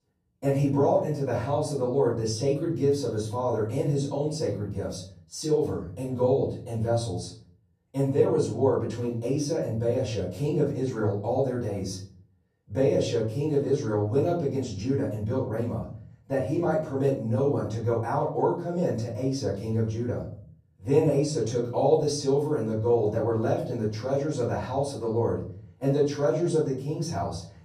And he brought into the house of the Lord the sacred gifts of his father and his own sacred gifts, silver and gold and vessels. And there was war between Asa and Baasha, king of Israel, all their days. Baasha, king of Israel, went up against Judah and built Ramah, that he might permit no one to go out or come in to Asa, king of Judah. Then Asa took all the silver and the gold that were left in the treasures of the house of the Lord. And the treasures of the king's house,